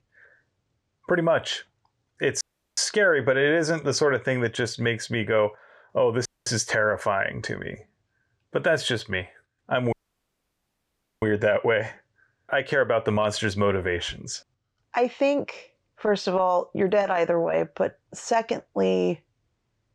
Pretty much. It's scary, but it isn't the sort of thing that just makes me go, oh, this is terrifying to me. But that's just me. I'm weird that way. I care about the monster's motivations. I think, first of all, you're dead either way, but secondly,